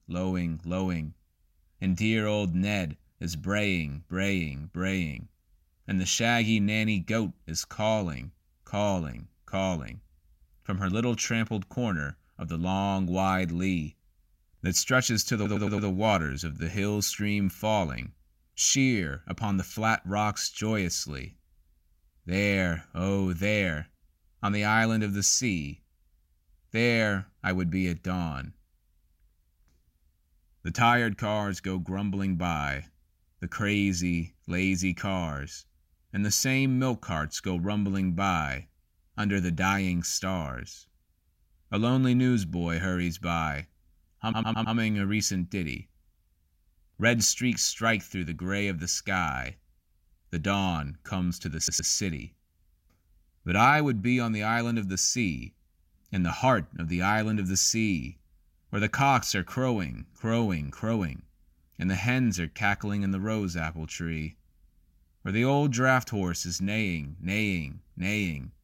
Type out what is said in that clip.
lowing, lowing, and dear old Ned is braying, braying, braying, and the shaggy nanny goat is calling, calling, calling, from her little trampled corner of the long, wide lea. That stretches to the waters of the hill stream falling sheer upon the flat rocks joyously. There, oh, there, on the island of the sea, there I would be at dawn. The tired cars go grumbling by, the crazy, lazy cars, and the same milk carts go rumbling by under the dying stars. A lonely newsboy hurries by. Humming a recent ditty. Red streaks strike through the gray of the sky. The dawn comes to the city. But I would be on the island of the sea, in the heart of the island of the sea, where the cocks are crowing, crowing, crowing, and the hens are cackling in the rose apple tree. Where the old draft horse is neighing, neighing, neighing,